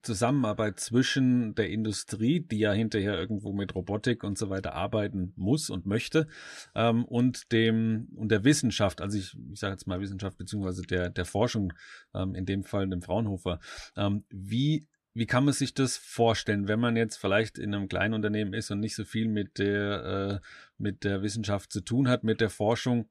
Zusammenarbeit zwischen der Industrie, die ja hinterher irgendwo mit Robotik und so weiter arbeiten muss und möchte, ähm, und dem und der Wissenschaft. Also ich ich sage jetzt mal Wissenschaft beziehungsweise der der Forschung ähm, in dem Fall dem Fraunhofer. ähm, Wie wie kann man sich das vorstellen, wenn man jetzt vielleicht in einem kleinen Unternehmen ist und nicht so viel mit der äh, mit der Wissenschaft zu tun hat, mit der Forschung?